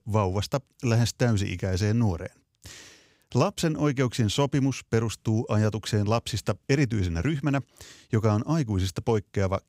vauvasta lähes täysi-ikäiseen nuoreen. Lapsen oikeuksien sopimus perustuu ajatukseen lapsista erityisenä ryhmänä, joka on aikuisista poikkeava